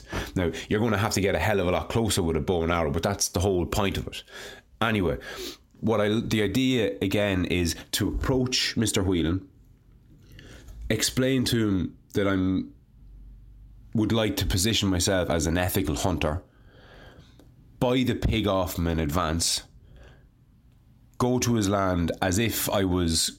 Now you're going to have to get a hell of a lot closer with a bow and arrow, but that's the whole point of it. Anyway, what I the idea again is to approach Mister Whelan, explain to him that I'm would like to position myself as an ethical hunter, buy the pig off him in advance. Go to his land as if I was